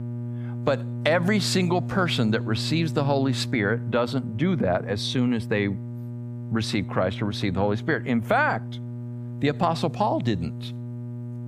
But every single person that receives the Holy Spirit doesn't do that as soon as they receive christ or receive the holy spirit in fact the apostle paul didn't